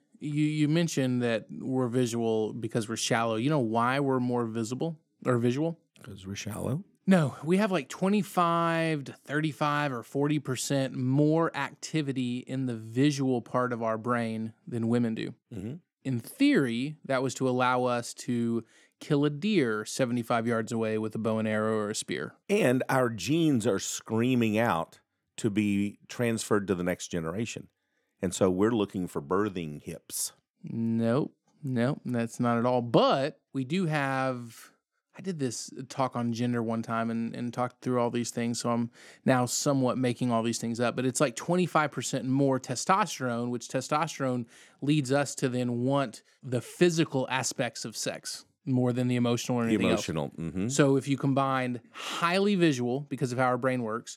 you you mentioned that we're visual because we're shallow. You know why we're more visible or visual because we're shallow? No, we have like 25 to 35 or 40% more activity in the visual part of our brain than women do. Mm-hmm. In theory, that was to allow us to kill a deer 75 yards away with a bow and arrow or a spear. And our genes are screaming out to be transferred to the next generation. And so we're looking for birthing hips. Nope. nope, that's not at all. But we do have I did this talk on gender one time and, and talked through all these things, so I'm now somewhat making all these things up. But it's like 25 percent more testosterone, which testosterone leads us to then want the physical aspects of sex, more than the emotional or anything the emotional. Else. Mm-hmm. So if you combine highly visual, because of how our brain works,